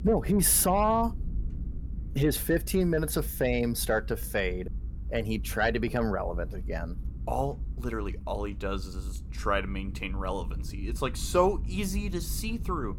No, he saw his 15 minutes of fame start to fade. And he tried to become relevant again. All... Literally all he does is, is try to maintain relevancy. It's like so easy to see through.